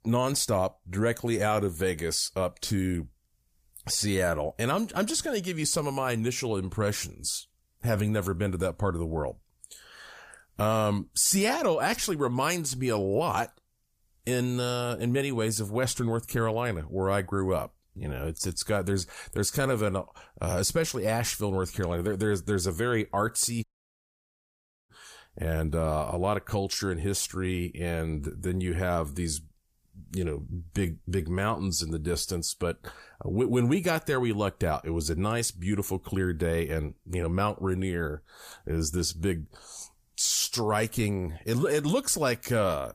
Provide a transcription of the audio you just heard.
nonstop directly out of Vegas up to Seattle, and I'm I'm just going to give you some of my initial impressions, having never been to that part of the world. Um, Seattle actually reminds me a lot in uh, in many ways of Western North Carolina where I grew up. You know, it's, it's got, there's, there's kind of an, uh, especially Asheville, North Carolina, there, there's, there's a very artsy and, uh, a lot of culture and history. And then you have these, you know, big, big mountains in the distance. But when we got there, we lucked out. It was a nice, beautiful, clear day. And, you know, Mount Rainier is this big striking, it, it looks like,